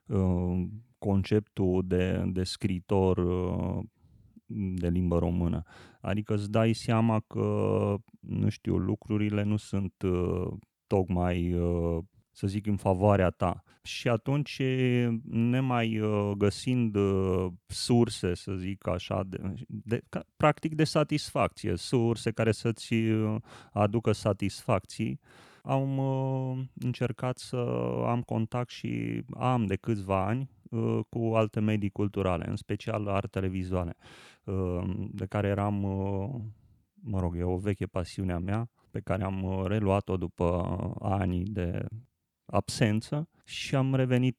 conceptul de, de scritor de limba română. Adică îți dai seama că, nu știu, lucrurile nu sunt tocmai, să zic, în favoarea ta. Și atunci ne mai găsind surse, să zic așa, de, de, practic de satisfacție, surse care să-ți aducă satisfacții, am încercat să am contact și am de câțiva ani cu alte medii culturale, în special artele vizuale, de care eram, mă rog, e o veche pasiunea mea, pe care am reluat-o după ani de absență și am